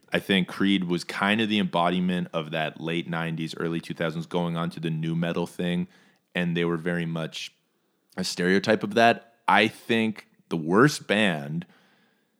I think Creed was kind of the embodiment of that late 90s early 2000s going on to the new metal thing, and they were very much a stereotype of that. I think the worst band